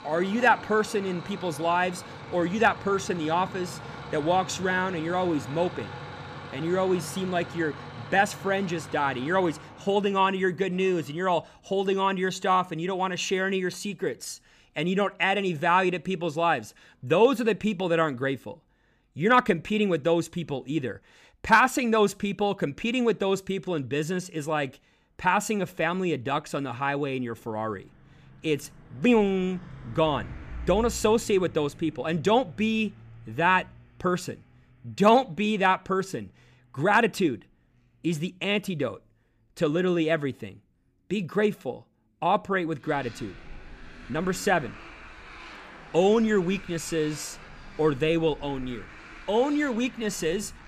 Are you that person in people's lives, or are you that person in the office that walks around and you're always moping and you always seem like your best friend just died and you're always holding on to your good news and you're all holding on to your stuff and you don't wanna share any of your secrets? And you don't add any value to people's lives. Those are the people that aren't grateful. You're not competing with those people either. Passing those people, competing with those people in business is like passing a family of ducks on the highway in your Ferrari. It's has gone. Don't associate with those people and don't be that person. Don't be that person. Gratitude is the antidote to literally everything. Be grateful, operate with gratitude. Number seven, own your weaknesses or they will own you. Own your weaknesses